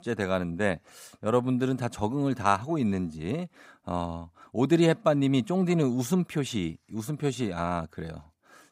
되가는데 여러분들은 다 적응을 다 하고 있는지 어, 오드리 햇빠 님이 쫑디는 웃음 표시, 웃음 표시. 아, 그래요.